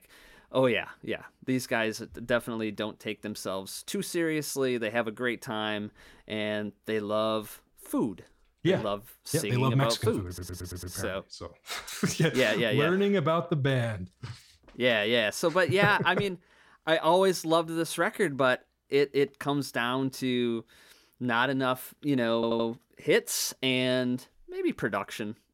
oh, yeah, yeah, these guys definitely don't take themselves too seriously. They have a great time and they love food. Yeah. Love yeah, they love singing food, food so, so. yeah yeah yeah learning yeah. about the band yeah yeah so but yeah i mean i always loved this record but it it comes down to not enough you know hits and maybe production